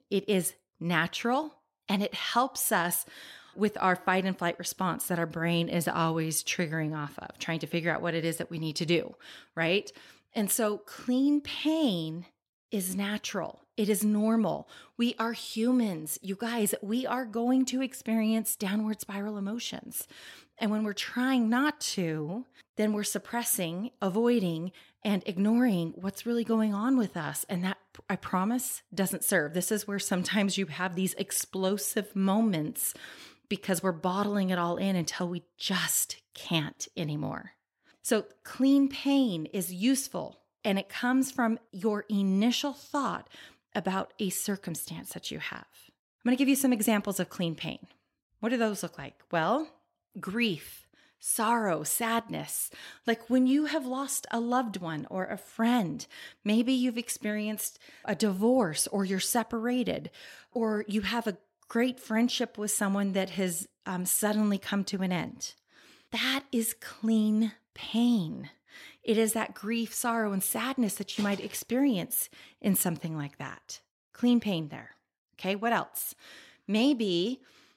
it is natural and it helps us with our fight and flight response that our brain is always triggering off of, trying to figure out what it is that we need to do, right? And so clean pain. Is natural. It is normal. We are humans. You guys, we are going to experience downward spiral emotions. And when we're trying not to, then we're suppressing, avoiding, and ignoring what's really going on with us. And that, I promise, doesn't serve. This is where sometimes you have these explosive moments because we're bottling it all in until we just can't anymore. So clean pain is useful. And it comes from your initial thought about a circumstance that you have. I'm going to give you some examples of clean pain. What do those look like? Well, grief, sorrow, sadness. Like when you have lost a loved one or a friend, maybe you've experienced a divorce or you're separated or you have a great friendship with someone that has um, suddenly come to an end. That is clean pain it is that grief sorrow and sadness that you might experience in something like that clean pain there okay what else maybe